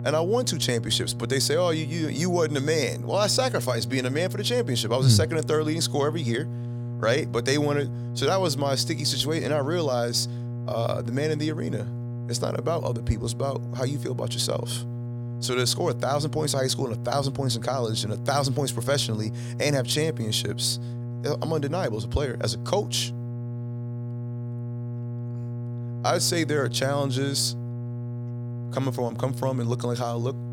and i won two championships but they say oh you you, you weren't a man well i sacrificed being a man for the championship i was a mm-hmm. second and third leading scorer every year right but they wanted so that was my sticky situation and i realized uh, the man in the arena it's not about other people it's about how you feel about yourself so, to score a thousand points in high school and a thousand points in college and a thousand points professionally and have championships, I'm undeniable as a player, as a coach. I'd say there are challenges coming from where I'm coming from and looking like how I look.